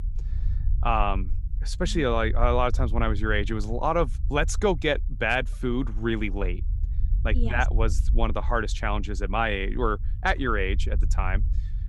Um especially like a lot of times when I was your age it was a lot of let's go get bad food really late. Like yes. that was one of the hardest challenges at my age or at your age at the time